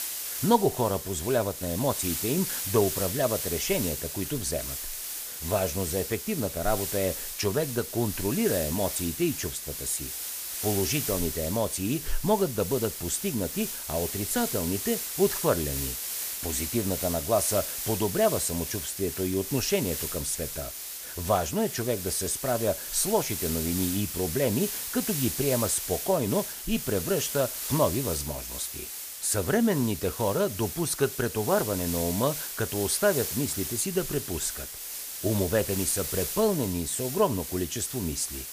Много хора позволяват на емоциите им да управляват решенията, които вземат. Важно за ефективната работа е човек да контролира емоциите и чувствата си. Положителните емоции могат да бъдат постигнати, а отрицателните – отхвърляни. Позитивната нагласа подобрява самочувствието и отношението към света. Важно е човек да се справя с лошите новини и проблеми, като ги приема спокойно и превръща в нови възможности. Съвременните хора допускат претоварване на ума, като оставят мислите си да препускат. Умовете ни са препълнени с огромно количество мисли.